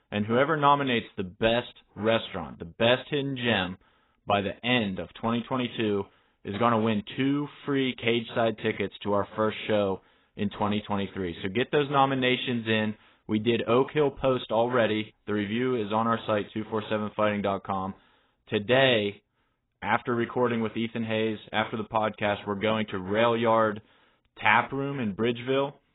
And whoever nominates the best restaurant, the best Hidden Gem by the end of 2022. Is going to win two free cage side tickets to our first show in 2023. So get those nominations in. We did Oak Hill Post already. The review is on our site, 247fighting.com. Today, after recording with Ethan Hayes, after the podcast, we're going to Rail Yard Tap Room in Bridgeville.